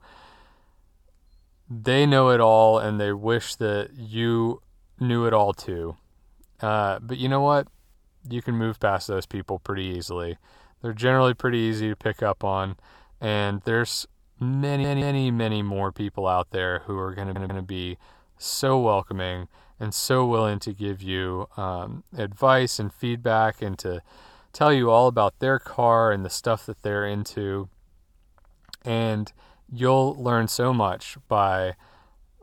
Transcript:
they know it all and they wish that you knew it all too. Uh, but you know what? You can move past those people pretty easily. They're generally pretty easy to pick up on. And there's many, many more people out there who are going to be. So welcoming and so willing to give you um, advice and feedback and to tell you all about their car and the stuff that they're into. And you'll learn so much by